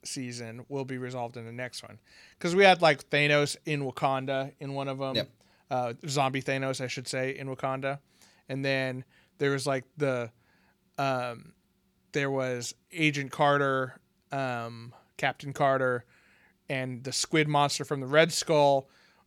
season will be resolved in the next one because we had like thanos in wakanda in one of them yep. uh, zombie thanos i should say in wakanda and then there was like the um there was agent carter um, captain carter and the squid monster from the red skull